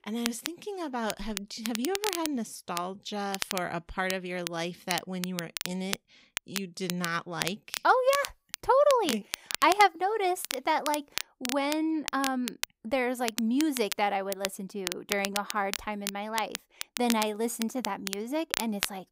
And I was thinking about have Have you ever had nostalgia for a part of your life that when you were in it, you did not like? Oh yeah. Totally. I have noticed that like when um there's like music that I would listen to during a hard time in my life, then I listen to that music and it's